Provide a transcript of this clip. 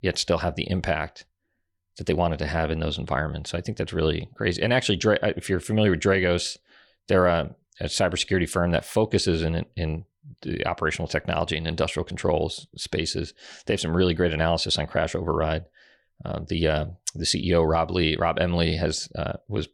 yet still have the impact that they wanted to have in those environments. So I think that's really crazy. And actually, if you're familiar with Drago's, they're a, a cybersecurity firm that focuses in in the operational technology and industrial controls spaces. They have some really great analysis on crash override. Uh, the uh, the CEO Rob Lee, Rob Emily has uh, was